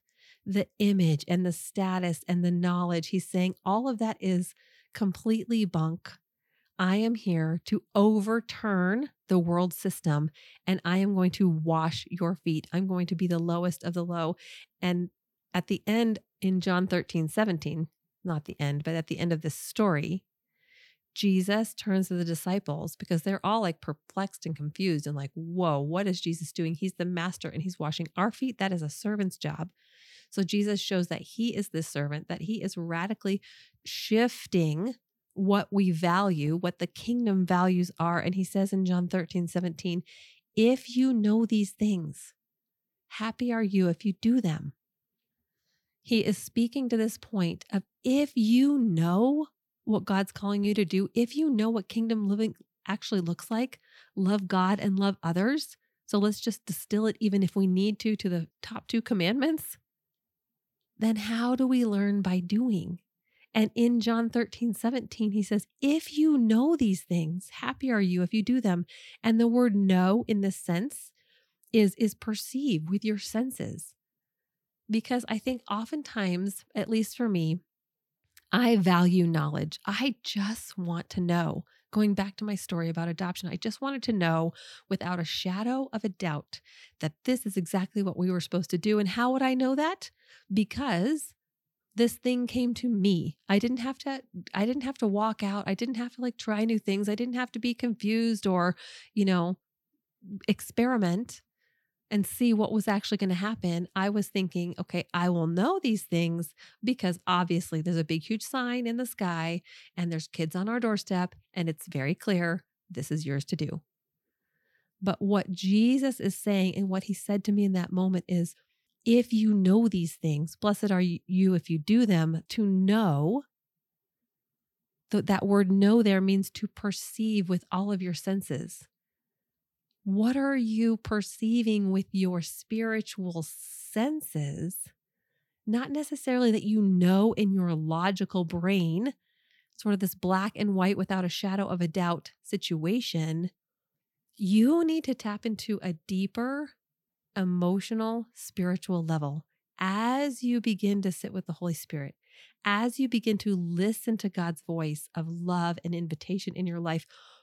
the image and the status and the knowledge, he's saying, All of that is completely bunk. I am here to overturn. The world system, and I am going to wash your feet. I'm going to be the lowest of the low. And at the end, in John 13, 17, not the end, but at the end of this story, Jesus turns to the disciples because they're all like perplexed and confused and like, whoa, what is Jesus doing? He's the master and he's washing our feet. That is a servant's job. So Jesus shows that he is this servant, that he is radically shifting. What we value, what the kingdom values are. And he says in John 13, 17, if you know these things, happy are you if you do them. He is speaking to this point of if you know what God's calling you to do, if you know what kingdom living actually looks like, love God and love others. So let's just distill it, even if we need to, to the top two commandments. Then how do we learn by doing? and in john 13 17 he says if you know these things happy are you if you do them and the word know in this sense is is perceived with your senses because i think oftentimes at least for me i value knowledge i just want to know going back to my story about adoption i just wanted to know without a shadow of a doubt that this is exactly what we were supposed to do and how would i know that because this thing came to me i didn't have to i didn't have to walk out i didn't have to like try new things i didn't have to be confused or you know experiment and see what was actually going to happen i was thinking okay i will know these things because obviously there's a big huge sign in the sky and there's kids on our doorstep and it's very clear this is yours to do but what jesus is saying and what he said to me in that moment is If you know these things, blessed are you if you do them, to know. That word know there means to perceive with all of your senses. What are you perceiving with your spiritual senses? Not necessarily that you know in your logical brain, sort of this black and white without a shadow of a doubt situation. You need to tap into a deeper, emotional spiritual level as you begin to sit with the holy spirit as you begin to listen to god's voice of love and invitation in your life